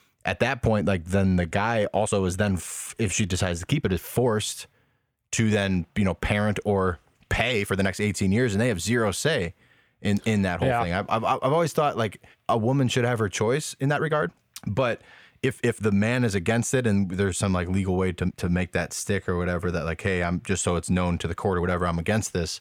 at that point, like then the guy also is then f- if she decides to keep it, is forced to then you know parent or pay for the next eighteen years, and they have zero say in in that whole yeah. thing. I've, I've, I've always thought like a woman should have her choice in that regard. But if if the man is against it, and there's some like legal way to to make that stick or whatever, that like hey, I'm just so it's known to the court or whatever, I'm against this